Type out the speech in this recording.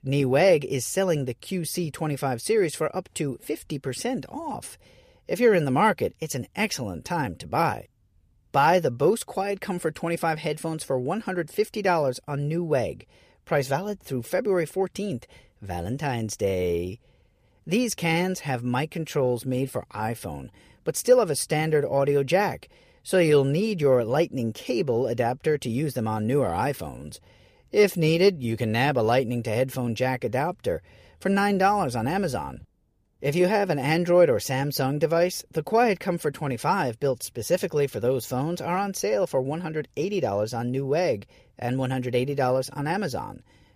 newegg is selling the qc 25 series for up to 50% off if you're in the market it's an excellent time to buy Buy the Bose QuietComfort 25 headphones for $150 on Newegg, price valid through February 14th, Valentine's Day. These cans have mic controls made for iPhone, but still have a standard audio jack, so you'll need your lightning cable adapter to use them on newer iPhones. If needed, you can nab a lightning to headphone jack adapter for $9 on Amazon. If you have an Android or Samsung device, the Quiet Comfort 25 built specifically for those phones are on sale for $180 on Newegg and $180 on Amazon.